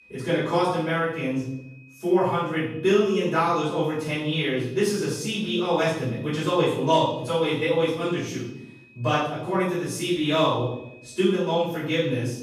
It's going to cost Americans four hundred billion dollars over 10 years. This is a CBO estimate, which is always low. It's always they always undershoot. But according to the CBO, student loan forgiveness